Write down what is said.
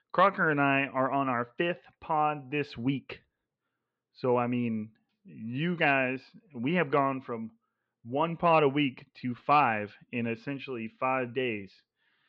Crocker and I are on our fifth pod this week. So, I mean, you guys, we have gone from one pod a week to five in essentially five days. Uh,